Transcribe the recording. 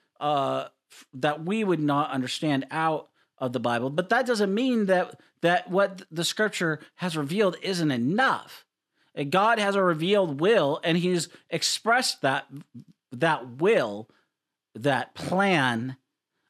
f- that we would not understand out of the bible but that doesn't mean that that what the scripture has revealed isn't enough god has a revealed will and he's expressed that that will that plan